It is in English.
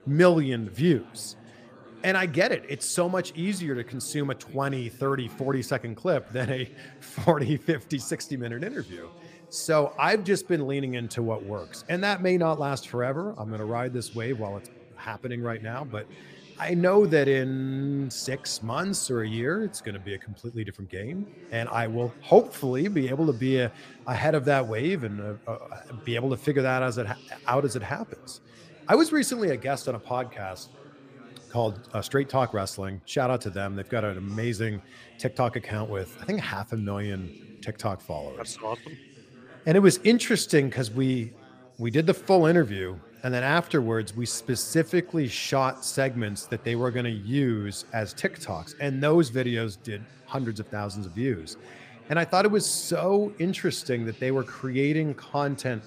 million views. And I get it. It's so much easier to consume a 20, 30, 40 second clip than a 40, 50, 60 minute interview. So I've just been leaning into what works. And that may not last forever. I'm going to ride this wave while it's happening right now. But I know that in six months or a year, it's going to be a completely different game. And I will hopefully be able to be ahead of that wave and uh, uh, be able to figure that as it ha- out as it happens. I was recently a guest on a podcast called uh, straight talk wrestling. Shout out to them. They've got an amazing TikTok account with I think half a million TikTok followers. That's awesome. And it was interesting cuz we we did the full interview and then afterwards we specifically shot segments that they were going to use as TikToks and those videos did hundreds of thousands of views. And I thought it was so interesting that they were creating content